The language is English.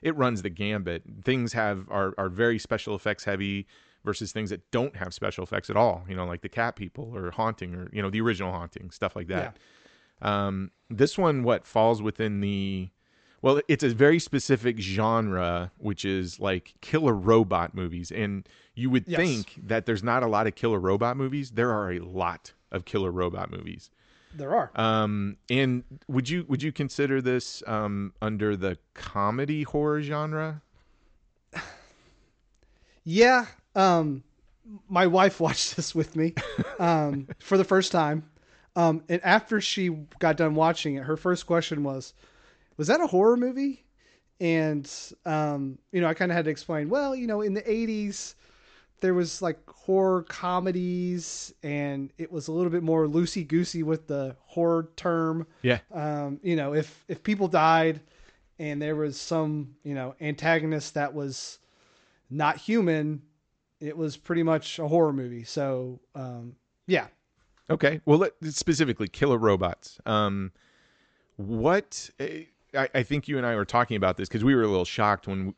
it runs the gambit things have are, are very special effects heavy versus things that don't have special effects at all, you know, like the cat people or haunting or, you know, the original haunting, stuff like that. Yeah. Um, this one, what falls within the well, it's a very specific genre, which is like killer robot movies. And you would yes. think that there's not a lot of killer robot movies. There are a lot of killer robot movies. There are. Um, and would you would you consider this um, under the comedy horror genre? yeah. Um my wife watched this with me um for the first time. Um and after she got done watching it, her first question was, was that a horror movie? And um, you know, I kinda had to explain, well, you know, in the eighties there was like horror comedies and it was a little bit more loosey-goosey with the horror term. Yeah. Um, you know, if if people died and there was some, you know, antagonist that was not human it was pretty much a horror movie so um yeah okay well let's specifically killer robots um what I, I think you and i were talking about this because we were a little shocked when